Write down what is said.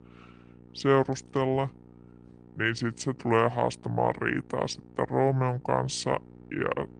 seurustella. Niin sitten se tulee haastamaan Riitaa sitten Romeon kanssa ja